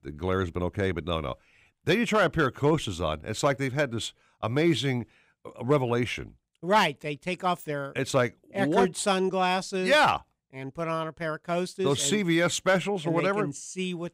the glare has been okay, but no, no. Then you try a pair of Coastes on, it's like they've had this amazing. A revelation, right? They take off their. It's like Eckerd what sunglasses, yeah, and put on a pair of coasters. Those and, CVS specials or whatever, and see what